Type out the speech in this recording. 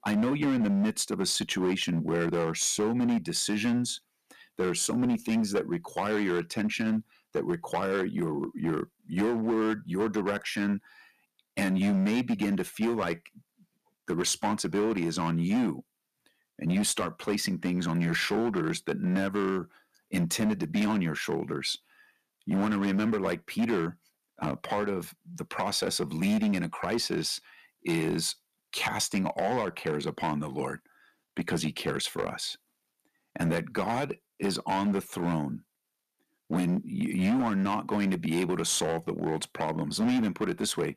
I know you're in the midst of a situation where there are so many decisions. There are so many things that require your attention, that require your your your word, your direction, and you may begin to feel like the responsibility is on you, and you start placing things on your shoulders that never intended to be on your shoulders. You want to remember, like Peter, uh, part of the process of leading in a crisis is casting all our cares upon the Lord, because He cares for us, and that God. Is on the throne when you are not going to be able to solve the world's problems. Let me even put it this way